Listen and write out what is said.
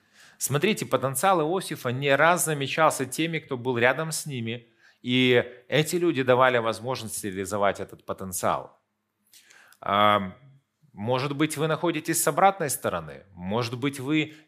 Смотрите, потенциал Иосифа не раз замечался теми, кто был рядом с ними, и эти люди давали возможность реализовать этот потенциал. Может быть, вы находитесь с обратной стороны, может быть, вы